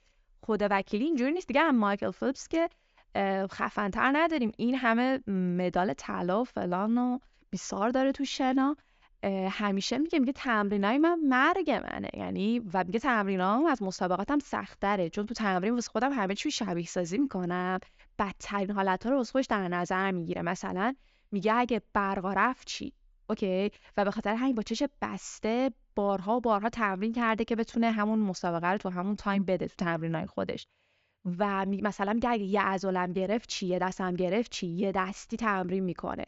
خود وکیلی اینجوری نیست دیگه هم مایکل فلپس که خفن نداریم این همه مدال طلا و فلان و بیسار داره تو شنا همیشه میگه میگه تمرینای من مرگ منه یعنی و میگه تمرینام از مسابقاتم سخت‌تره چون تو تمرین واسه خودم هم همه چی شبیه‌سازی میکنم بدترین حالت ها رو از خوش در نظر میگیره مثلا میگه اگه برقا رفت چی اوکی و به خاطر همین با چش بسته بارها بارها تمرین کرده که بتونه همون مسابقه رو تو همون تایم بده تو تمرین خودش و می مثلا میگه اگه یه ازولم گرفت چی یه دستم گرفت چی یه دستی تمرین میکنه